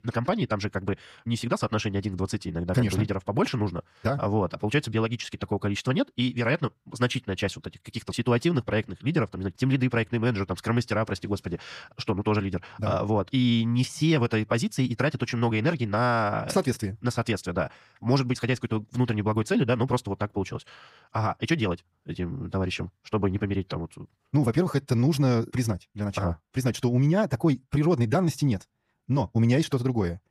на компании, там же как бы не всегда соотношение 1 к 20, иногда Конечно. как бы лидеров побольше нужно, yeah. вот, а получается биологически такого количества нет, и, вероятно значительная часть вот этих каких-то ситуативных проектных лидеров, там, не знаю, темледы, проектный менеджер, там, скромастера, прости господи, что, ну, тоже лидер, да. а, вот. И не все в этой позиции и тратят очень много энергии на... Соответствие. На соответствие, да. Может быть, исходя из какой-то внутренней благой цели, да, но просто вот так получилось. Ага, и что делать этим товарищам, чтобы не помереть там вот? Ну, во-первых, это нужно признать для начала. Ага признать, что у меня такой природной данности нет. Но у меня есть что-то другое.